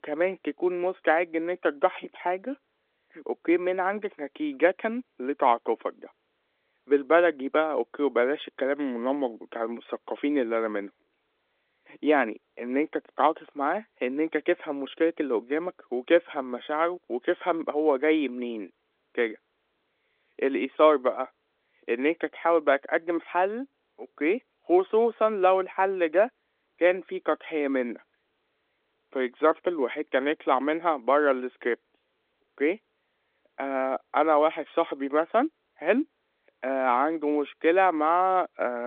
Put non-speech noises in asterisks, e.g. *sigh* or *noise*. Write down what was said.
كمان تكون مستعد إن إنت تضحي بحاجة، أوكي من عندك نتيجة لتعاطفك ده، بالبلدي بقى أوكي وبلاش الكلام المنمج بتاع المثقفين اللي أنا منهم، يعني. إن إنت تتعاطف معاه، إن إنت تفهم مشكلة اللي قدامك، وتفهم مشاعره، وتفهم هو جاي منين، كده، الإيثار بقى، إن إنت تحاول بقى تقدم حل، أوكي؟ خصوصًا لو الحل ده كان في تضحية منك، For example، واحد كان يطلع منها بره السكريبت، أوكي؟ آه أنا واحد صاحبي مثلًا، هل آه عنده مشكلة مع *hesitation* آه